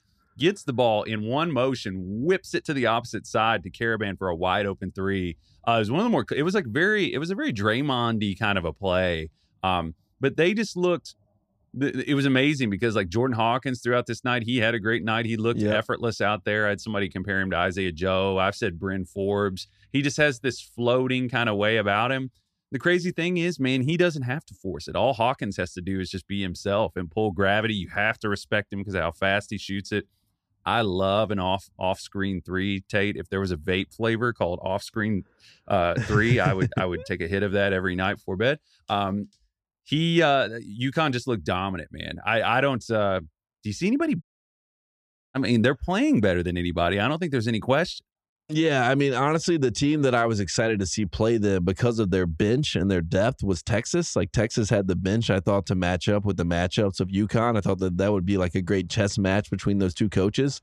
Gets the ball in one motion, whips it to the opposite side to caravan for a wide open three. Uh, it was one of the more. It was like very. It was a very Draymondy kind of a play. Um, but they just looked. It was amazing because like Jordan Hawkins throughout this night, he had a great night. He looked yeah. effortless out there. I had somebody compare him to Isaiah Joe. I've said Bryn Forbes. He just has this floating kind of way about him. The crazy thing is, man, he doesn't have to force it. All Hawkins has to do is just be himself and pull gravity. You have to respect him because how fast he shoots it. I love an off screen three, Tate. If there was a vape flavor called off-screen uh, three, I would, I would take a hit of that every night before bed. Um he uh UConn just looked dominant, man. I I don't uh, do you see anybody I mean, they're playing better than anybody. I don't think there's any question. Yeah, I mean honestly the team that I was excited to see play there because of their bench and their depth was Texas. Like Texas had the bench I thought to match up with the matchups of UConn. I thought that that would be like a great chess match between those two coaches.